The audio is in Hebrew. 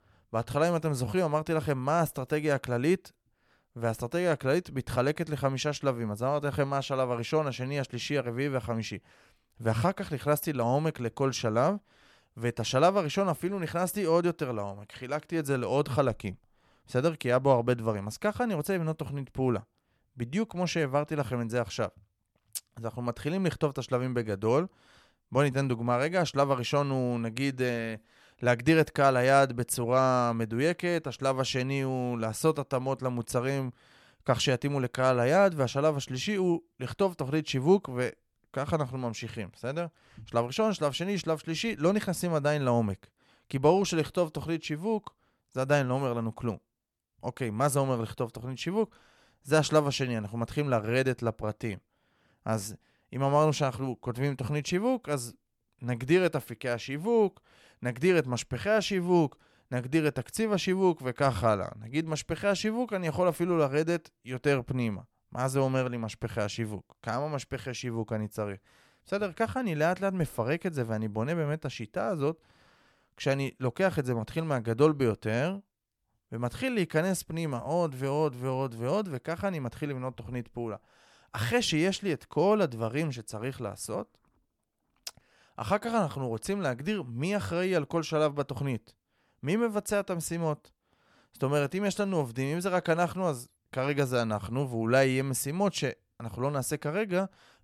בהתחלה אם אתם זוכרים אמרתי לכם מה האסטרטגיה הכללית והאסטרטגיה הכללית מתחלקת לחמישה שלבים אז אמרתי לכם מה השלב הראשון, השני, השלישי, הרביעי והחמישי ואחר כך נכנסתי לעומק לכל שלב ואת השלב הראשון אפילו נכנסתי עוד יותר לעומק חילקתי את זה לעוד חלקים בסדר? כי היה בו הרבה דברים אז ככה אני רוצה למנות תוכנית פעולה בדיוק כמו שהעברתי לכם את זה עכשיו. אז אנחנו מתחילים לכתוב את השלבים בגדול. בואו ניתן דוגמה רגע. השלב הראשון הוא נגיד להגדיר את קהל היעד בצורה מדויקת, השלב השני הוא לעשות התאמות למוצרים כך שיתאימו לקהל היעד, והשלב השלישי הוא לכתוב תוכנית שיווק, וככה אנחנו ממשיכים, בסדר? שלב ראשון, שלב שני, שלב שלישי, לא נכנסים עדיין לעומק. כי ברור שלכתוב תוכנית שיווק, זה עדיין לא אומר לנו כלום. אוקיי, מה זה אומר לכתוב תוכנית שיווק? זה השלב השני, אנחנו מתחילים לרדת לפרטים. אז אם אמרנו שאנחנו כותבים תוכנית שיווק, אז נגדיר את אפיקי השיווק, נגדיר את משפחי השיווק, נגדיר את תקציב השיווק וכך הלאה. נגיד משפחי השיווק, אני יכול אפילו לרדת יותר פנימה. מה זה אומר לי משפחי השיווק? כמה משפחי שיווק אני צריך? בסדר, ככה אני לאט לאט מפרק את זה ואני בונה באמת את השיטה הזאת. כשאני לוקח את זה, מתחיל מהגדול ביותר. ומתחיל להיכנס פנימה עוד ועוד ועוד ועוד וככה אני מתחיל למנות תוכנית פעולה אחרי שיש לי את כל הדברים שצריך לעשות אחר כך אנחנו רוצים להגדיר מי אחראי על כל שלב בתוכנית מי מבצע את המשימות זאת אומרת, אם יש לנו עובדים, אם זה רק אנחנו אז כרגע זה אנחנו ואולי יהיו משימות שאנחנו לא נעשה כרגע